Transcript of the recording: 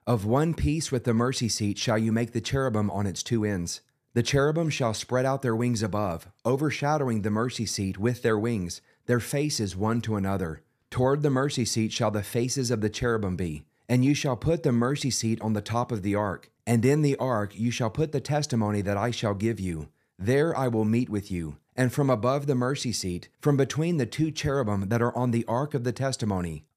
Of one piece with the mercy seat shall you make the cherubim on its two ends. The cherubim shall spread out their wings above, overshadowing the mercy seat with their wings, their faces one to another. Toward the mercy seat shall the faces of the cherubim be, and you shall put the mercy seat on the top of the ark, and in the ark you shall put the testimony that I shall give you. There I will meet with you, and from above the mercy seat, from between the two cherubim that are on the ark of the testimony,